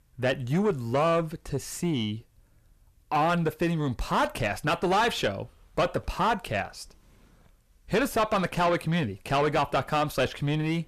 that you would love to see, on the fitting room podcast, not the live show, but the podcast. Hit us up on the Calway community, CalwayGolf.com slash community.